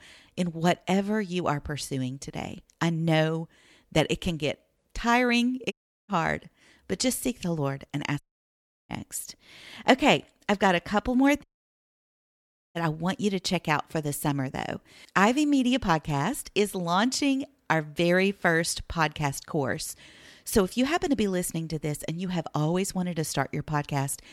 in whatever you are pursuing today. I know that it can get tiring, it hard, but just seek the Lord and ask next. Okay. I've got a couple more things that I want you to check out for the summer, though. Ivy Media Podcast is launching our very first podcast course. So, if you happen to be listening to this and you have always wanted to start your podcast,